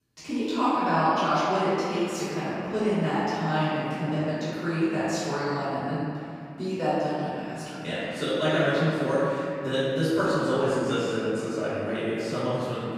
can you talk about josh what it takes to kind of put in that time and commitment to create that storyline and and be that dungeon master yeah so like i mentioned before that this person has always existed in society right you have someone who's been uh,